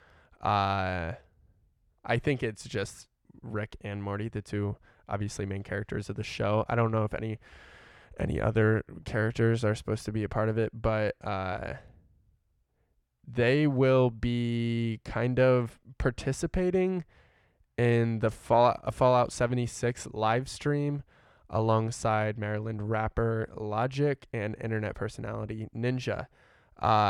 Uh I think it's just Rick and Morty, the two obviously main characters of the show. I don't know if any any other characters are supposed to be a part of it, but uh they will be kind of participating in the fall, uh, Fallout 76 live stream alongside Maryland rapper Logic and internet personality Ninja.